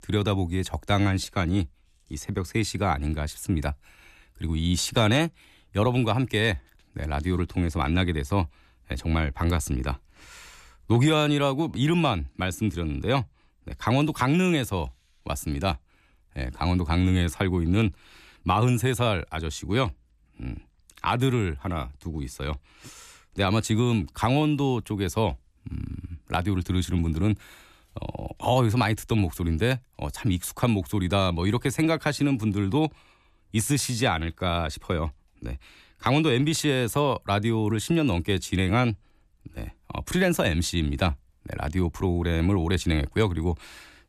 적당한 시간이 이 새벽 3시가 아닌가 싶습니다. 그리고 이 시간에 여러분과 함께 네, 라디오를 통해서 만나게 돼서 네, 정말 반갑습니다. 노기환이라고 이름만 말씀드렸는데요. 네, 강원도 강릉에서 왔습니다. 네, 강원도 강릉에 살고 있는 4 3살 아저씨고요. 음, 아들을 하나 두고 있어요. 네, 아마 지금 강원도 쪽에서 음, 라디오를 들으시는 분들은 어, 어~ 여기서 많이 듣던 목소리인데 어~ 참 익숙한 목소리다 뭐~ 이렇게 생각하시는 분들도 있으시지 않을까 싶어요 네 강원도 mbc에서 라디오를 10년 넘게 진행한 네 어~ 프리랜서 mc입니다 네 라디오 프로그램을 오래 진행했고요 그리고